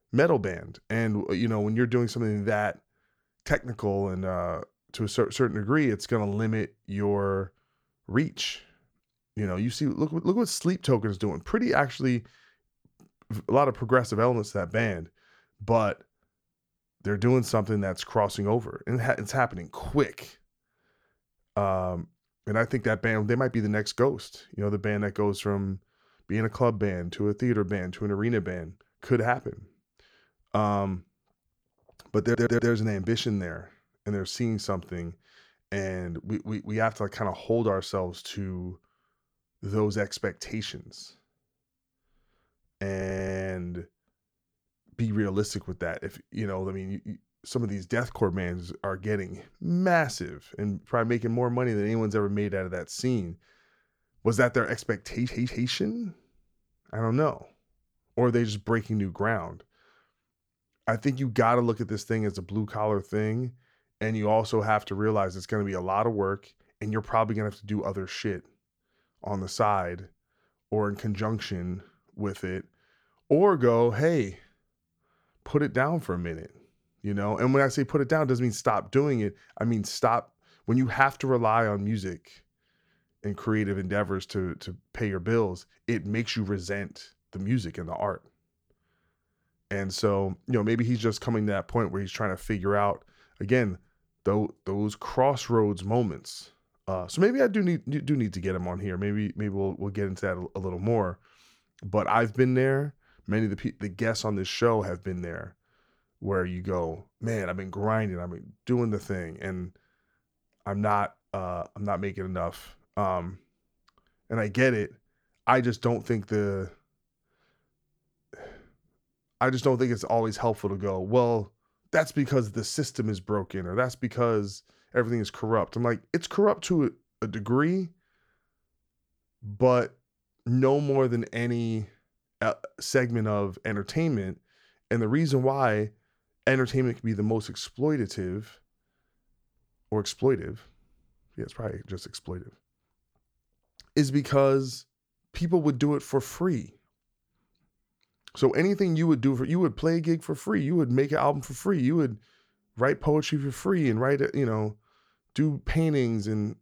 metal band and you know when you're doing something like that technical and uh to a certain degree it's going to limit your reach you know you see look look what sleep token is doing pretty actually a lot of progressive elements of that band but they're doing something that's crossing over and ha- it's happening quick um and i think that band they might be the next ghost you know the band that goes from being a club band to a theater band to an arena band could happen um but there's an ambition there, and they're seeing something, and we we we have to kind of hold ourselves to those expectations. And be realistic with that. If you know, I mean, you, you, some of these deathcore bands are getting massive and probably making more money than anyone's ever made out of that scene. Was that their expectation? I don't know. Or are they just breaking new ground? I think you got to look at this thing as a blue collar thing and you also have to realize it's going to be a lot of work and you're probably going to have to do other shit on the side or in conjunction with it or go, "Hey, put it down for a minute." You know, and when I say put it down it doesn't mean stop doing it. I mean stop when you have to rely on music and creative endeavors to to pay your bills. It makes you resent the music and the art. And so, you know, maybe he's just coming to that point where he's trying to figure out again though, those crossroads moments. Uh, so maybe I do need do need to get him on here. Maybe maybe we'll we'll get into that a little more. But I've been there. Many of the the guests on this show have been there, where you go, man, I've been grinding, i have been doing the thing, and I'm not uh, I'm not making enough. Um, and I get it. I just don't think the I just don't think it's always helpful to go, well, that's because the system is broken or that's because everything is corrupt. I'm like, it's corrupt to a degree, but no more than any uh, segment of entertainment. And the reason why entertainment can be the most exploitative or exploitive, yeah, it's probably just exploitive, is because people would do it for free. So anything you would do for you would play a gig for free, you would make an album for free, you would write poetry for free and write, a, you know, do paintings and